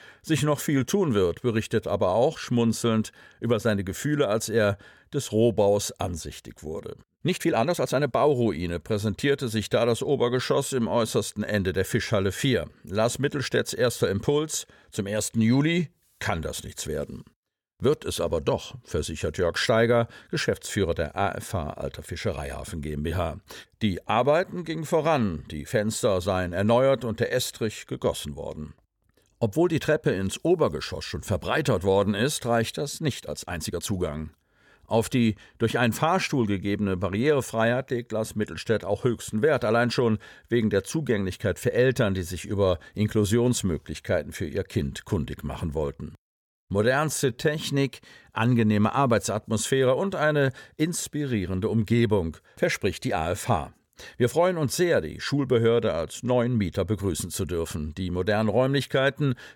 sich noch viel tun wird, berichtet aber auch schmunzelnd über seine Gefühle, als er des Rohbaus ansichtig wurde. Nicht viel anders als eine Bauruine präsentierte sich da das Obergeschoss im äußersten Ende der Fischhalle 4. Lars Mittelstädts erster Impuls zum 1. Juli kann das nichts werden wird es aber doch, versichert Jörg Steiger, Geschäftsführer der AFH Alter Fischereihafen GmbH. Die Arbeiten gingen voran, die Fenster seien erneuert und der Estrich gegossen worden. Obwohl die Treppe ins Obergeschoss schon verbreitert worden ist, reicht das nicht als einziger Zugang. Auf die durch einen Fahrstuhl gegebene Barrierefreiheit legt Lars Mittelstädt auch höchsten Wert. Allein schon wegen der Zugänglichkeit für Eltern, die sich über Inklusionsmöglichkeiten für ihr Kind kundig machen wollten. Modernste Technik, angenehme Arbeitsatmosphäre und eine inspirierende Umgebung verspricht die AFH. Wir freuen uns sehr, die Schulbehörde als neuen Mieter begrüßen zu dürfen. Die modernen Räumlichkeiten